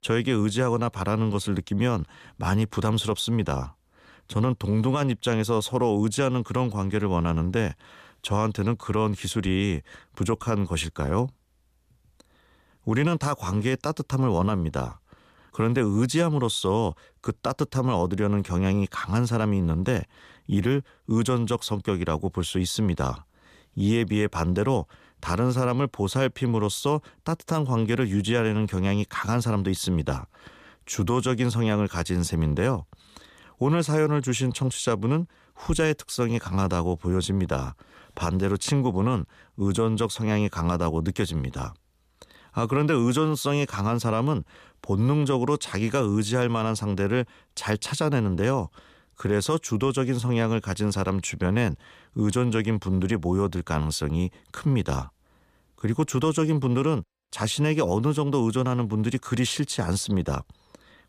저에게 의지하거나 바라는 것을 느끼면 많이 부담스럽습니다. 저는 동등한 입장에서 서로 의지하는 그런 관계를 원하는데 저한테는 그런 기술이 부족한 것일까요? 우리는 다 관계의 따뜻함을 원합니다. 그런데 의지함으로써 그 따뜻함을 얻으려는 경향이 강한 사람이 있는데 이를 의존적 성격이라고 볼수 있습니다. 이에 비해 반대로 다른 사람을 보살핌으로써 따뜻한 관계를 유지하려는 경향이 강한 사람도 있습니다. 주도적인 성향을 가진 셈인데요. 오늘 사연을 주신 청취자분은 후자의 특성이 강하다고 보여집니다. 반대로 친구분은 의존적 성향이 강하다고 느껴집니다. 아, 그런데 의존성이 강한 사람은 본능적으로 자기가 의지할 만한 상대를 잘 찾아내는데요. 그래서 주도적인 성향을 가진 사람 주변엔 의존적인 분들이 모여들 가능성이 큽니다. 그리고 주도적인 분들은 자신에게 어느 정도 의존하는 분들이 그리 싫지 않습니다.